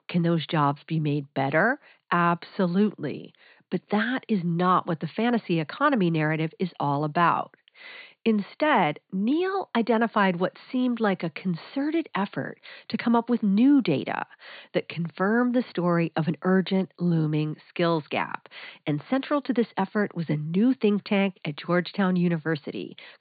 can those jobs be made better? Absolutely. But that is not what the fantasy economy narrative is all about. Instead, Neil identified what seemed like a concerted effort to come up with new data that confirmed the story of an urgent, looming skills gap. And central to this effort was a new think tank at Georgetown University